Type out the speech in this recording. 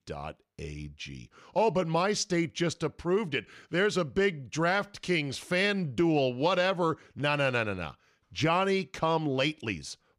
Oh, but my state just approved it. There's a big DraftKings fan duel, whatever. No, no, no, no, no. Johnny, come, latelys.